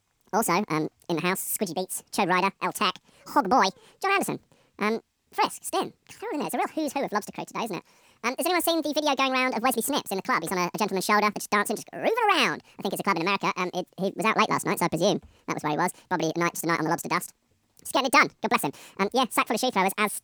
also um, in the house, Squidgy Beats, Cho Rider, L Tech, Hog Boy, John Anderson. Um Frisk stin, God, they're all in there. It's a real who's who of lobster crew today, isn't it? Um, has anyone seen the video going round of Wesley Snips in the club? He's on a, a gentleman's shoulder, they're just dancing, just rooving around. I think it's a club in America um, it, He was out late last night, so I presume that was where he was, probably a night just a night on the lobster dust. just getting it done. God bless him, um, yeah, sack full of shoe throwers as